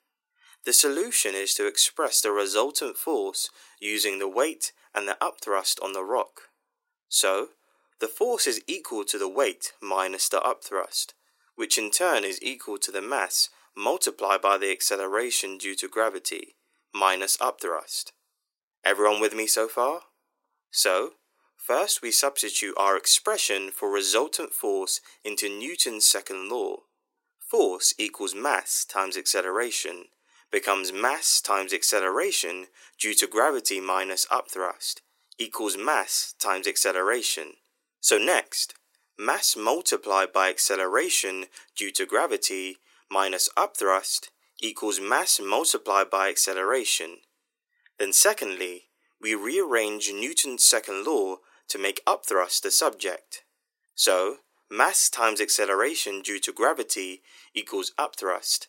The solution is to express the resultant force using the weight and the upthrust on the rock. So, the force is equal to the weight minus the upthrust, which in turn is equal to the mass multiplied by the acceleration due to gravity minus upthrust. Everyone with me so far? So, first we substitute our expression for resultant force into Newton's second law. Force equals mass times acceleration becomes mass times acceleration due to gravity minus upthrust equals mass times acceleration. So, next, mass multiplied by acceleration due to gravity minus upthrust equals mass multiplied by acceleration. Then, secondly, we rearrange Newton's second law to make upthrust the subject. So, mass times acceleration due to gravity equals upthrust